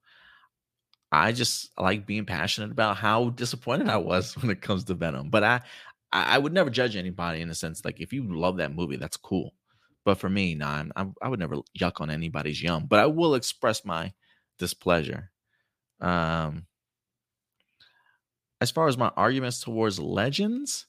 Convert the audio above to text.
I just like being passionate about how disappointed I was when it comes to Venom. But I, I would never judge anybody in a sense. Like if you love that movie, that's cool. But for me, no, nah, I would never yuck on anybody's yum. But I will express my displeasure. Um, as far as my arguments towards Legends,